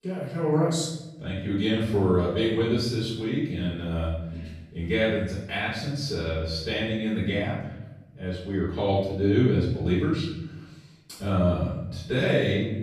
Yeah, hello, Russ. Thank you again for uh, being with us this week and uh, in Gavin's absence, uh, standing in the gap as we are called to do as believers. Uh, today,